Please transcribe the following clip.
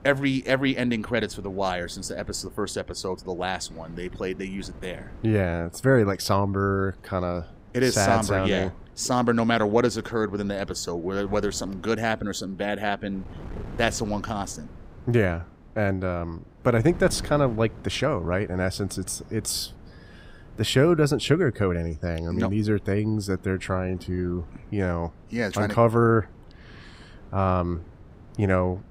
every every ending credits for the wire since the episode the first episode to the last one. They played they use it there. Yeah, it's very like somber kind of. It is sad somber, sounding. yeah somber no matter what has occurred within the episode. Whether, whether something good happened or something bad happened, that's the one constant. Yeah. And um, but I think that's kind of like the show, right? In essence it's it's the show doesn't sugarcoat anything. I mean nope. these are things that they're trying to, you yeah. know, yeah, uncover. To, um you know,